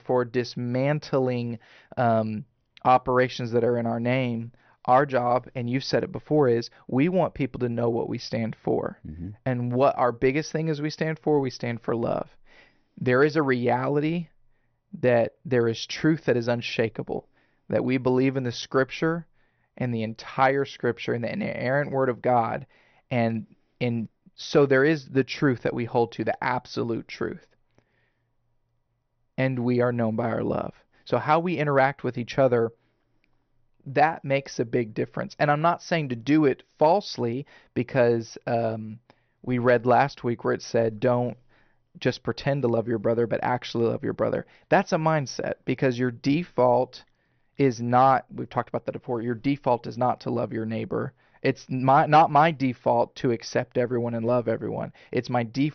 for dismantling um, operations that are in our name. Our job, and you've said it before, is we want people to know what we stand for. Mm-hmm. And what our biggest thing is we stand for, we stand for love. There is a reality that there is truth that is unshakable, that we believe in the scripture and the entire scripture and the inerrant word of God. And in so there is the truth that we hold to, the absolute truth. And we are known by our love. So how we interact with each other. That makes a big difference. And I'm not saying to do it falsely because um, we read last week where it said, don't just pretend to love your brother, but actually love your brother. That's a mindset because your default is not, we've talked about that before, your default is not to love your neighbor. It's my, not my default to accept everyone and love everyone, it's my